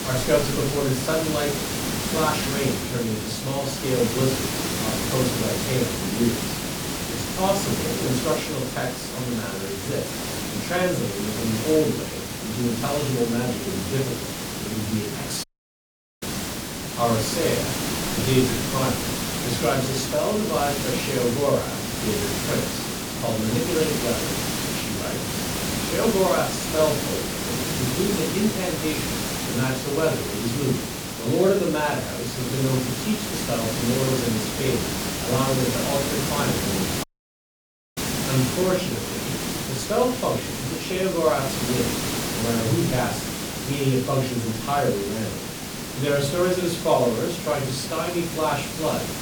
Our scouts have reported sudden lightning and flash rain turning into small scale blizzards off the coast of Arteum for years. It's possible instructional texts on the matter exist, and translating them from the old way into intelligible magic will be difficult, but it would be an excellent point. Arisea, the Daedric Primer, describes a spell devised by Sheogorath, Daedric Prince, called Manipulate Weather. She writes Sheogorath's spell folio includes an incantation to match the weather with his mood. The Lord of the Madhouse has been known to teach the spell to mortals in his favor, allowing them to alter the climate of an entire Unfortunately, the spell functions at Sheogorath's whim, no matter who casts it, meaning it functions entirely randomly. There are stories of his followers trying to stymie flash floods,